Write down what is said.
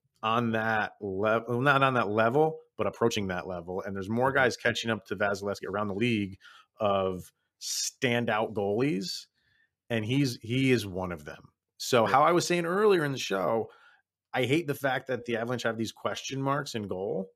on that level, not on that level, but approaching that level. And there's more guys catching up to Vasilevsky around the league of standout goalies and he's he is one of them so how i was saying earlier in the show i hate the fact that the avalanche have these question marks in goal